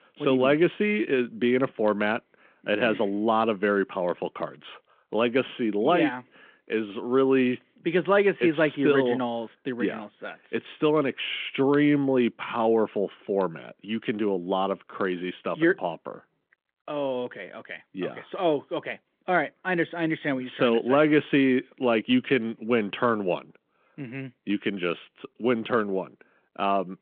What so legacy mean? is being a format, it has a lot of very powerful cards. Legacy light. Yeah. Is really because legacy is like still, the originals, the original yeah. sets. It's still an extremely powerful format. You can do a lot of crazy stuff you're, in Popper. Oh, okay, okay, yeah. Okay. So, oh, okay, all right. I understand, I understand what you said. So, to say. legacy, like you can win turn one, mm-hmm. you can just win turn one, um,